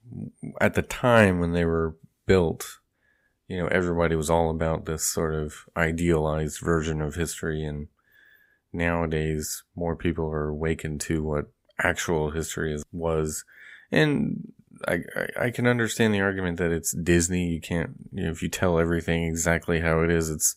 at the time when they were built, you know, everybody was all about this sort of idealized version of history, and nowadays more people are awakened to what actual history was, and I, I can understand the argument that it's Disney. You can't, you know, if you tell everything exactly how it is, it's